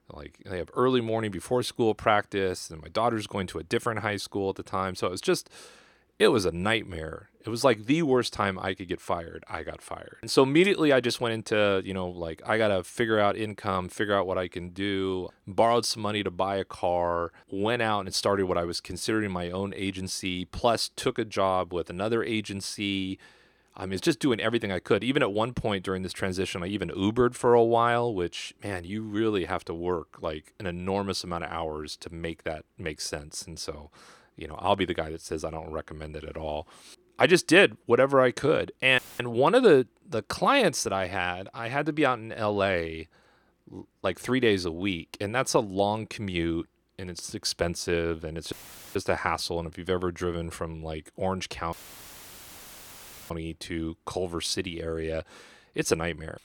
like they have early morning before school practice and my daughter's going to a different high school at the time so it was just it was a nightmare. It was like the worst time I could get fired. I got fired. And so immediately I just went into, you know, like, I got to figure out income, figure out what I can do, borrowed some money to buy a car, went out and started what I was considering my own agency, plus took a job with another agency. I mean, it's just doing everything I could. Even at one point during this transition, I even Ubered for a while, which, man, you really have to work like an enormous amount of hours to make that make sense. And so. You know, I'll be the guy that says I don't recommend it at all. I just did whatever I could. And one of the, the clients that I had, I had to be out in LA like three days a week. And that's a long commute and it's expensive and it's just a hassle. And if you've ever driven from like Orange County to Culver City area, it's a nightmare.